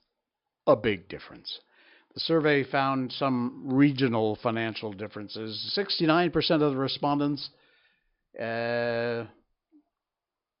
a big difference. The survey found some regional financial differences. Sixty-nine percent of the respondents, uh,